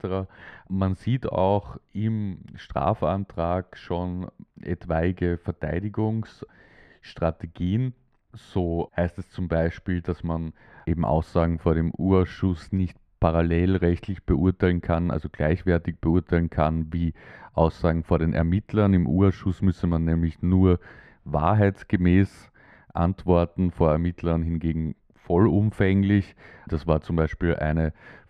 Man sieht auch im Strafantrag schon etwaige Verteidigungsstrategien. So heißt es zum Beispiel, dass man eben Aussagen vor dem Urschuss nicht parallel rechtlich beurteilen kann, also gleichwertig beurteilen kann, wie Aussagen vor den Ermittlern im Urschuss müsse man nämlich nur wahrheitsgemäß antworten, vor Ermittlern hingegen vollumfänglich. Das war zum Beispiel eine